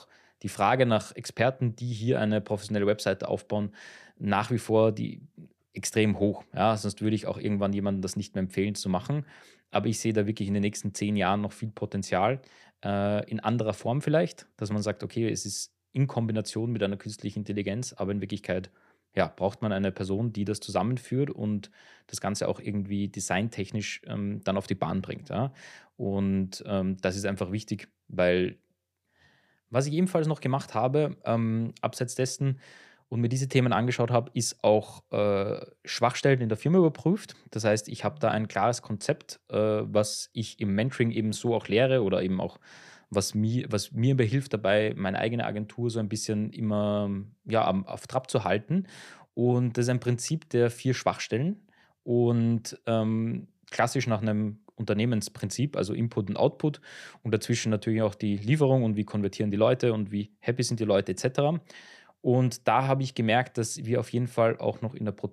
die Frage nach Experten, die hier eine professionelle Webseite aufbauen, nach wie vor die extrem hoch. Ja, sonst würde ich auch irgendwann jemandem das nicht mehr empfehlen zu machen, aber ich sehe da wirklich in den nächsten zehn Jahren noch viel Potenzial äh, in anderer Form vielleicht, dass man sagt, okay, es ist in Kombination mit einer künstlichen Intelligenz, aber in Wirklichkeit. Ja, braucht man eine Person, die das zusammenführt und das Ganze auch irgendwie designtechnisch ähm, dann auf die Bahn bringt. Ja? Und ähm, das ist einfach wichtig, weil was ich ebenfalls noch gemacht habe, ähm, abseits dessen und mir diese Themen angeschaut habe, ist auch äh, Schwachstellen in der Firma überprüft. Das heißt, ich habe da ein klares Konzept, äh, was ich im Mentoring eben so auch lehre oder eben auch. Was mir, was mir behilft dabei, meine eigene Agentur so ein bisschen immer ja, auf Trab zu halten und das ist ein Prinzip der vier Schwachstellen und ähm, klassisch nach einem Unternehmensprinzip, also Input und Output und dazwischen natürlich auch die Lieferung und wie konvertieren die Leute und wie happy sind die Leute etc. Und da habe ich gemerkt, dass wir auf jeden Fall auch noch in, der